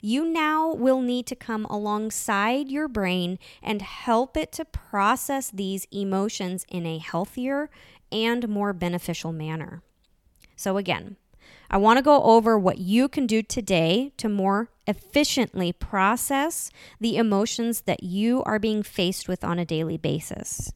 you now will need to come alongside your brain and help it to process these emotions in a healthier and more beneficial manner. So, again, I want to go over what you can do today to more efficiently process the emotions that you are being faced with on a daily basis.